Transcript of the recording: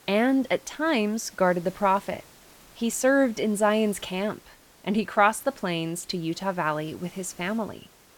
and at times guarded the prophet. He served in Zion's camp and he crossed the plains to Utah Valley with his family.